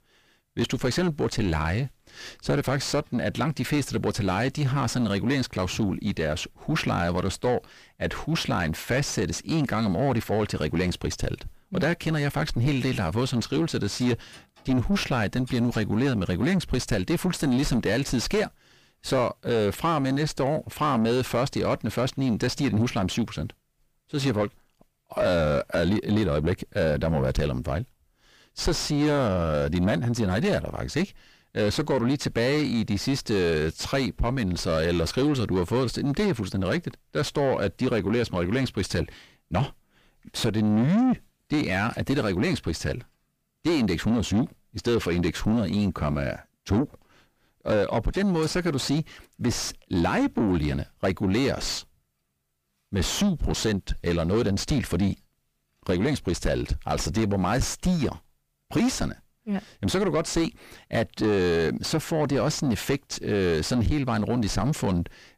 Hvis du for eksempel bor til leje, så er det faktisk sådan, at langt de fleste, der bor til leje, de har sådan en reguleringsklausul i deres husleje, hvor der står, at huslejen fastsættes én gang om året i forhold til reguleringspristallet. Og der kender jeg faktisk en hel del, der har fået sådan en skrivelse, der siger, at din husleje den bliver nu reguleret med reguleringspristallet. Det er fuldstændig ligesom det altid sker. Så øh, fra og med næste år, fra og med første i 8. 1. 9., der stiger din husleje med 7%. Så siger folk, et øjeblik, der må være tale om en fejl. Så siger din mand, han siger, nej, det er der faktisk ikke. Så går du lige tilbage i de sidste tre påmindelser eller skrivelser, du har fået. Så, Men, det er fuldstændig rigtigt. Der står, at de reguleres med reguleringspristal. Nå, så det nye, det er, at det er reguleringspristal. Det er indeks 107, i stedet for indeks 101,2. Og på den måde, så kan du sige, hvis lejeboligerne reguleres, med 7% eller noget af den stil, fordi reguleringspristallet, altså det er, hvor meget stiger priserne, ja. jamen, så kan du godt se, at øh, så får det også en effekt øh, sådan hele vejen rundt i samfundet.